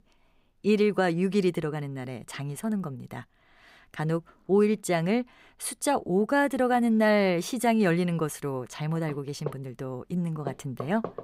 1일과 6일이 들어가는 날에 장이 서는 겁니다. 간혹 5일장을 숫자 5가 들어가는 날 시장이 열리는 것으로 잘못 알고 계신 분들도 있는 것 같은데요.